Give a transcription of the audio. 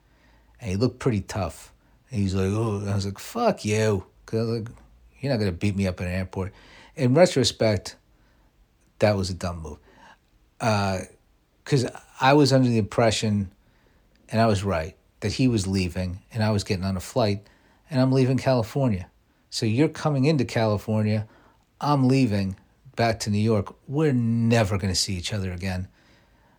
And he looked pretty tough. He's like, oh, I was like, fuck you. I was like, you're not going to beat me up at an airport. In retrospect, that was a dumb move. Because uh, I was under the impression, and I was right, that he was leaving and I was getting on a flight and I'm leaving California. So you're coming into California, I'm leaving back to New York. We're never going to see each other again.